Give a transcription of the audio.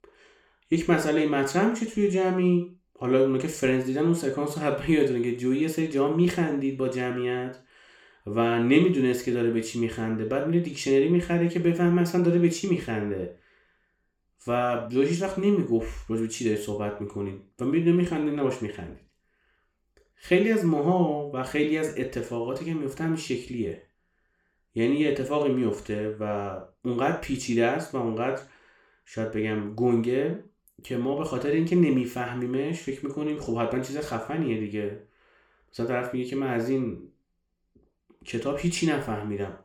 یک مسئله ای مطرح میشه توی جمعی حالا اونا که فرنز دیدن اون سکانس رو حتما یادتونه که جویی یه سری جا میخندید با جمعیت و نمیدونست که داره به چی میخنده بعد میره دیکشنری میخره که بفهمه اصلا داره به چی میخنده و دو هیچ وقت نمیگفت راجبه چی دارید صحبت میکنید و میرید نمیخنده نباش میخندید خیلی از ماها و خیلی از اتفاقاتی که میفته هم شکلیه یعنی یه اتفاقی میفته و اونقدر پیچیده است و اونقدر شاید بگم گنگه که ما به خاطر اینکه نمیفهمیمش فکر میکنیم خب حتما چیز خفنیه دیگه مثلا طرف میگه که من از این کتاب هیچی نفهمیدم